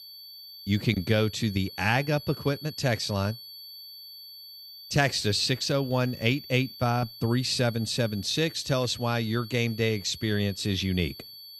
you can go to the AG up equipment text line text to 6018853776 tell us why your game day experience is unique